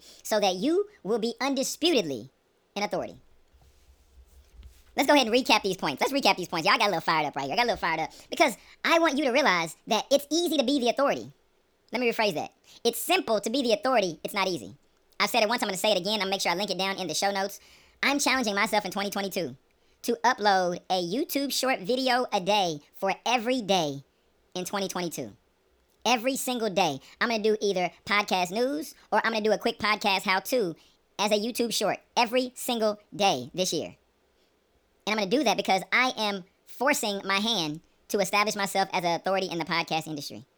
so that you will be undisputedly an authority. Let's go ahead and recap these points. Let's recap these points, y'all. I got a little fired up right here. I got a little fired up because I want you to realize that it's easy to be the authority. Let me rephrase that. It's simple to be the authority. It's not easy. I've said it once. I'm going to say it again. I'm going to make sure I link it down in the show notes. I'm challenging myself in 2022 to upload a YouTube short video a day for every day. In 2022. Every single day, I'm gonna do either podcast news or I'm gonna do a quick podcast how to as a YouTube short every single day this year. And I'm gonna do that because I am forcing my hand to establish myself as an authority in the podcast industry.